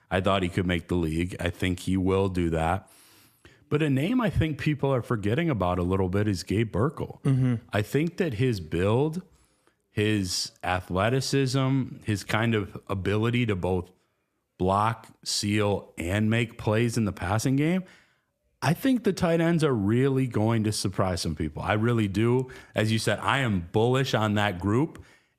I thought he could make the league. I think he will do that. But a name I think people are forgetting about a little bit is Gabe Burkle. Mm -hmm. I think that his build, his athleticism, his kind of ability to both. Block, seal, and make plays in the passing game. I think the tight ends are really going to surprise some people. I really do. As you said, I am bullish on that group.